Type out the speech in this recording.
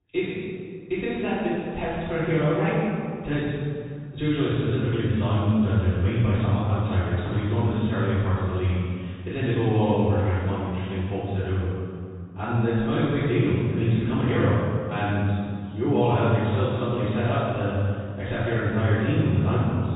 is it, isn't that the test for hero rank? It is. It's usually a specifically designed dungeon made by some outsider, somebody who's not necessarily a part of the league. They tend to go all over trying to find interesting folks to do them. And it's kind of a big deal. It means you become a hero. And you all have yourselves somebody set up to accept your entire team when the time comes,